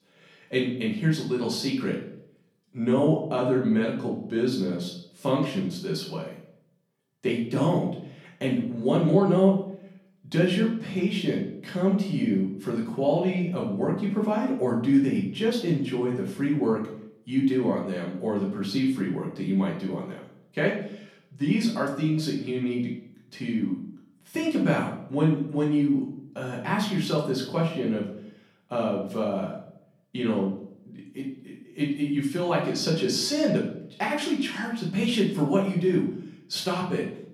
And, and here's a little secret no other medical business functions this way. They don't. And one more note. Does your patient come to you for the quality of work you provide, or do they just enjoy the free work you do on them or the perceived free work that you might do on them? Okay? These are things that you need to, to think about when, when you uh, ask yourself this question of, of uh, you know, it, it, it, you feel like it's such a sin to actually charge the patient for what you do. Stop it.